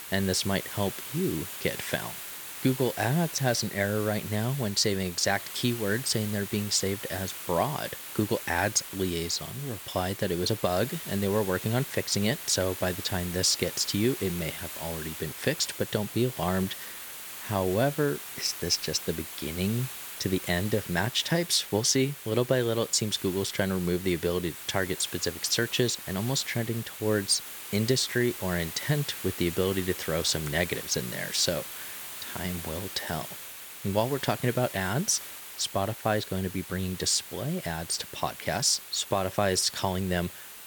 And this might help you get found. Google Ads has an error right now when saving exact keywords, saying they're being saved as broad. Google Ads liaison replied that it was a bug and they were working on fixing it. So by the time this gets to you, it may have already been fixed, but don't be alarmed. However, is this just the beginning? To the end of match types, we'll see. Little by little, it seems Google's trying to remove the ability to target specific searches and almost trending towards industry or intent with the ability to throw some negatives in there. So time will tell. And while we're talking about ads, Spotify is going to be bringing display ads to podcasts. Spotify is calling them